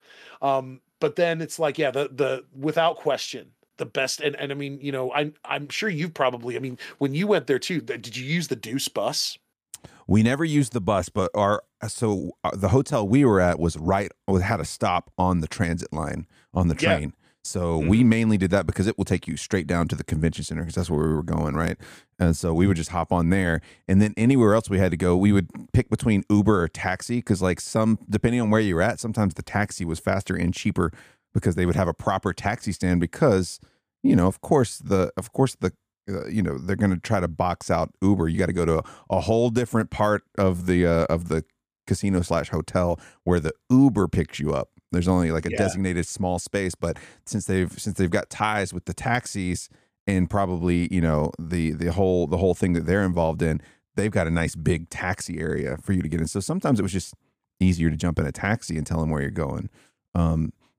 um but then it's like yeah the the without question the best, and, and I mean, you know, I I'm sure you probably, I mean, when you went there too, did you use the deuce bus? We never used the bus, but our so the hotel we were at was right with had a stop on the transit line on the train, yeah. so mm. we mainly did that because it will take you straight down to the convention center because that's where we were going, right? And so we would just hop on there, and then anywhere else we had to go, we would pick between Uber or taxi because like some depending on where you're at, sometimes the taxi was faster and cheaper. Because they would have a proper taxi stand. Because you know, of course the of course the uh, you know they're going to try to box out Uber. You got to go to a, a whole different part of the uh, of the casino slash hotel where the Uber picks you up. There's only like a yeah. designated small space. But since they've since they've got ties with the taxis and probably you know the, the whole the whole thing that they're involved in, they've got a nice big taxi area for you to get in. So sometimes it was just easier to jump in a taxi and tell them where you're going. Um,